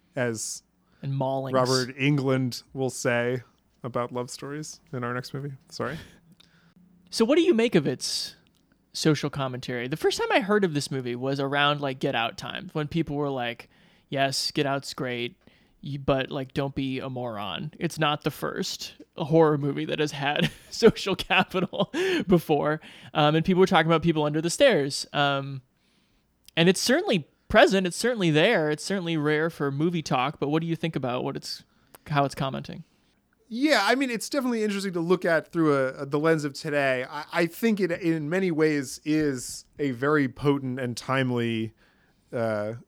As and mauling Robert England will say about love stories in our next movie. Sorry. So what do you make of its social commentary? The first time I heard of this movie was around like Get Out time when people were like, "Yes, Get Out's great, but like don't be a moron. It's not the first horror movie that has had social capital before." Um and people were talking about people under the stairs. Um and it's certainly present it's certainly there it's certainly rare for movie talk but what do you think about what it's how it's commenting yeah i mean it's definitely interesting to look at through a, a the lens of today i, I think it, it in many ways is a very potent and timely uh,